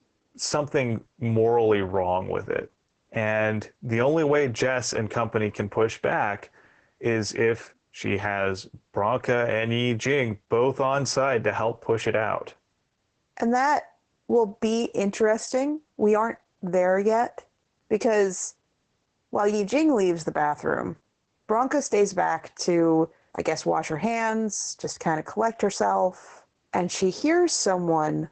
something morally wrong with it. And the only way Jess and company can push back is if she has Bronca and Yi Jing both on side to help push it out. And that. Will be interesting. We aren't there yet. Because while Yi Jing leaves the bathroom, Branka stays back to, I guess, wash her hands, just kind of collect herself, and she hears someone